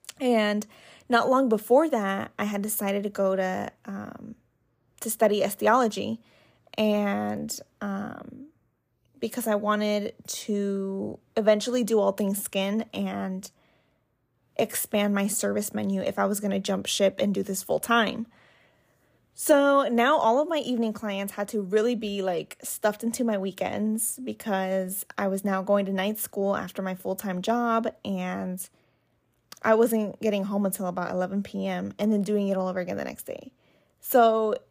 and Not long before that, I had decided to go to um to study esthetics and um because I wanted to eventually do all things skin and Expand my service menu if I was going to jump ship and do this full time. So now all of my evening clients had to really be like stuffed into my weekends because I was now going to night school after my full time job and I wasn't getting home until about 11 p.m. and then doing it all over again the next day. So